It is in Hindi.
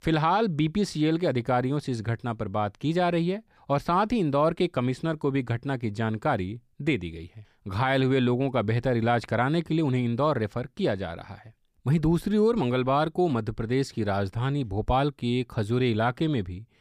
फिलहाल बीपीसीएल के अधिकारियों से इस घटना पर बात की जा रही है और साथ ही इंदौर के कमिश्नर को भी घटना की जानकारी दे दी गई है घायल हुए लोगों का बेहतर इलाज कराने के लिए उन्हें इंदौर रेफर किया जा रहा है वहीं दूसरी ओर मंगलवार को मध्य प्रदेश की राजधानी भोपाल के खजूरे इलाके में भी